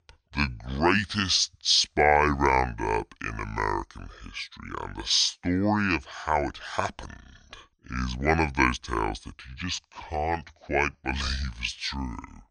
the greatest spy roundup in American history, and the story of how it happened is one of those tales that you just can't quite believe is true. In